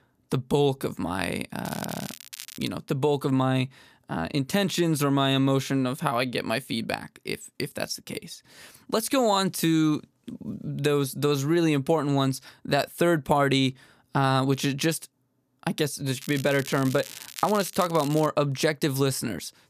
the bulk of my. Uh, you know, the bulk of my uh, intentions or my emotion of how i get my feedback, if if that's the case. let's go on to those those really important ones. that third party, uh, which is just, i guess this should be a better term, but i want us to talk about more objective listeners.